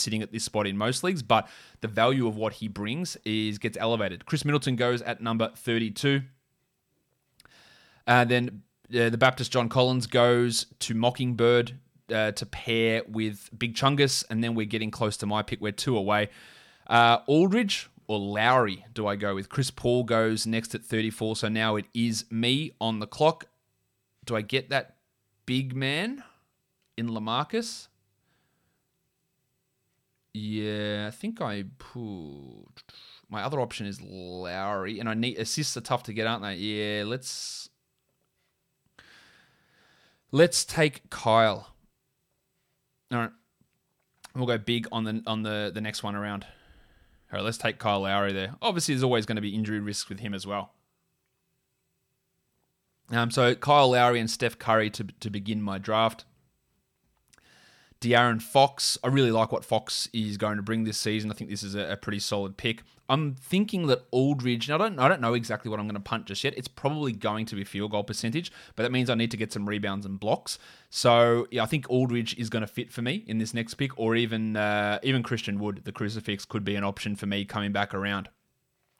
sitting at this spot in most leagues, but the value of what he brings is gets elevated. Chris Middleton goes at number thirty-two. and uh, Then uh, the Baptist John Collins goes to Mockingbird uh, to pair with Big Chungus, and then we're getting close to my pick. We're two away. Uh, Aldridge. Or Lowry do I go with Chris Paul goes next at thirty-four, so now it is me on the clock. Do I get that big man in Lamarcus? Yeah, I think I put... My other option is Lowry and I need assists are tough to get, aren't they? Yeah, let's let's take Kyle. Alright. We'll go big on the on the, the next one around. All right, let's take Kyle Lowry there. Obviously, there's always going to be injury risks with him as well. Um, so, Kyle Lowry and Steph Curry to to begin my draft. De'Aaron Fox, I really like what Fox is going to bring this season. I think this is a pretty solid pick. I'm thinking that Aldridge, now I don't, I don't know exactly what I'm going to punt just yet. It's probably going to be field goal percentage, but that means I need to get some rebounds and blocks. So yeah, I think Aldridge is going to fit for me in this next pick, or even, uh, even Christian Wood, the crucifix, could be an option for me coming back around.